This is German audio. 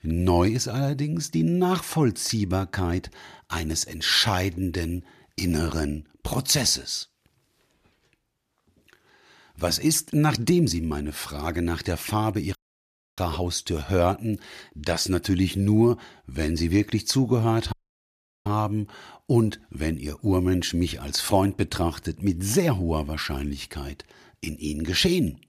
Neu ist allerdings die Nachvollziehbarkeit eines entscheidenden inneren Prozesses. Was ist, nachdem Sie meine Frage nach der Farbe Ihrer Haustür hörten, das natürlich nur, wenn Sie wirklich zugehört haben und wenn Ihr Urmensch mich als Freund betrachtet, mit sehr hoher Wahrscheinlichkeit in Ihnen geschehen.